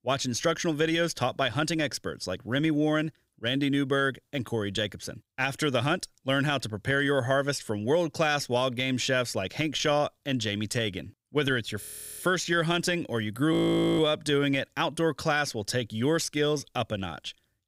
Watch instructional videos taught by hunting experts like Remy Warren, Randy Newberg, and Corey Jacobson. After the hunt, learn how to prepare your harvest from world class wild game chefs like Hank Shaw and Jamie Tagan. Whether it's your first year hunting or you grew up doing it, Outdoor Class will take your skills up a notch.